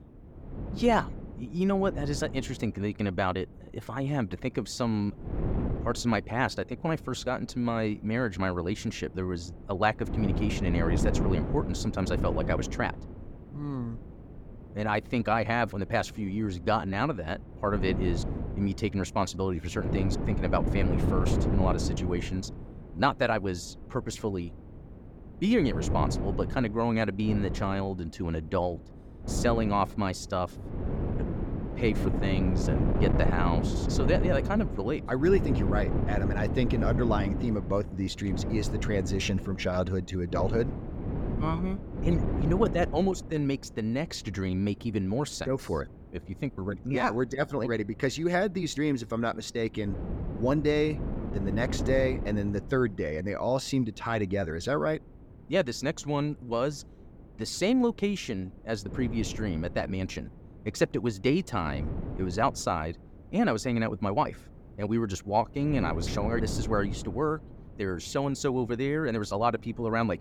Yeah. You know what? That is interesting thinking about it. If I am to think of some parts of my past, I think when I first got into my marriage, my relationship, there was a lack of communication in areas that's really important. Sometimes I felt like I was trapped. Hmm. And I think I have in the past few years gotten out of that. Part of it is me taking responsibility for certain things, thinking about family first in a lot of situations. Not that I was purposefully. Being irresponsible, but kind of growing out of being the child into an adult, selling off my stuff to pay for things and get the house. So that, yeah, that kind of relates. I really think you're right, Adam. And I think an underlying theme of both of these dreams is the transition from childhood to adulthood. Mm-hmm. And yeah. you know what? That almost then makes the next dream make even more sense. Go for it. If you think we're ready. Yeah, yeah, we're definitely ready because you had these dreams, if I'm not mistaken, one day, then the next day, and then the third day, and they all seem to tie together. Is that right? Yeah, this next one was the same location as the previous dream at that mansion, except it was daytime. It was outside. And I was hanging out with my wife and we were just walking. And I was showing her, This is where I used to work. There's so and so over there. And there was a lot of people around,